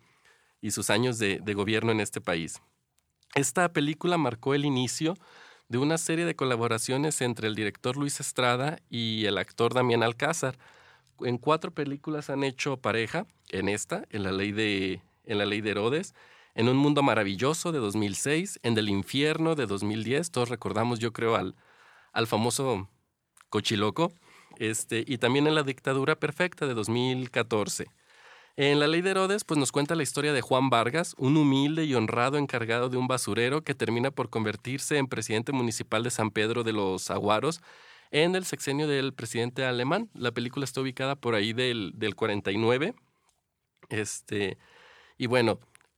y sus años de, de gobierno en este país. Esta película marcó el inicio de una serie de colaboraciones entre el director Luis Estrada y el actor Damián Alcázar. En cuatro películas han hecho pareja, en esta, en la, ley de, en la ley de Herodes, en Un Mundo Maravilloso de 2006, en Del Infierno de 2010, todos recordamos yo creo al, al famoso Cochiloco, este, y también en La Dictadura Perfecta de 2014. En la ley de Herodes, pues nos cuenta la historia de Juan Vargas, un humilde y honrado encargado de un basurero que termina por convertirse en presidente municipal de San Pedro de los Aguaros en el sexenio del presidente alemán. La película está ubicada por ahí del, del 49. Este, y bueno,